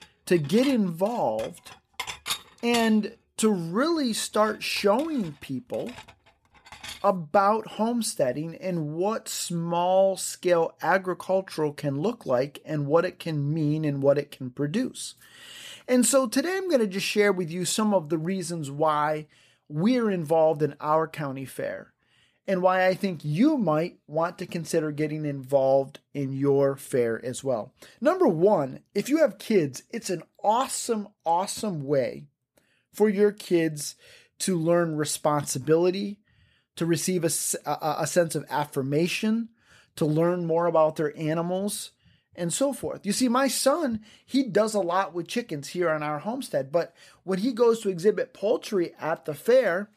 to get involved and to really start showing people. About homesteading and what small scale agricultural can look like, and what it can mean, and what it can produce. And so, today I'm going to just share with you some of the reasons why we're involved in our county fair, and why I think you might want to consider getting involved in your fair as well. Number one, if you have kids, it's an awesome, awesome way for your kids to learn responsibility. To receive a, a sense of affirmation, to learn more about their animals, and so forth. You see, my son, he does a lot with chickens here on our homestead, but when he goes to exhibit poultry at the fair,